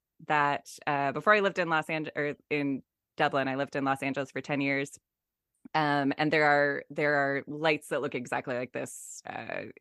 that uh, before I lived in Los Angeles in Dublin, I lived in Los Angeles for ten years. Um, and there are there are lights that look exactly like this